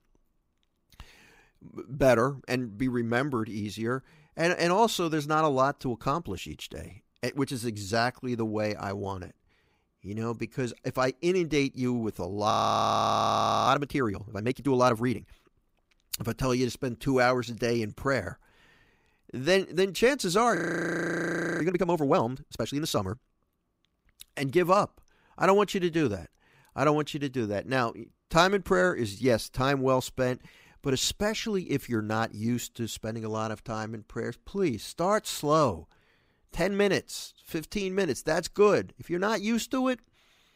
better and be remembered easier. And and also, there's not a lot to accomplish each day, which is exactly the way I want it you know because if i inundate you with a lot of material if i make you do a lot of reading if i tell you to spend 2 hours a day in prayer then then chances are you're going to become overwhelmed especially in the summer and give up i don't want you to do that i don't want you to do that now time in prayer is yes time well spent but especially if you're not used to spending a lot of time in prayer please start slow 10 minutes 15 minutes that's good if you're not used to it